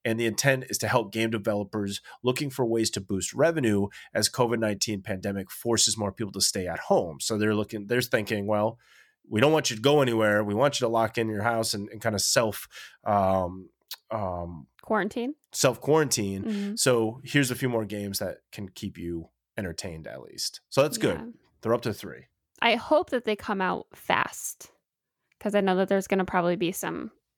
and the intent is to help game developers looking for ways to boost revenue as covid-19 pandemic forces more people to stay at home so they're looking they're thinking well we don't want you to go anywhere we want you to lock in your house and, and kind of self um, um, quarantine self quarantine mm-hmm. so here's a few more games that can keep you entertained at least so that's good yeah. they're up to three I hope that they come out fast because I know that there's gonna probably be some